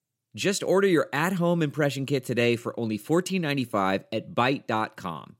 Just order your at home impression kit today for only $14.95 at bite.com.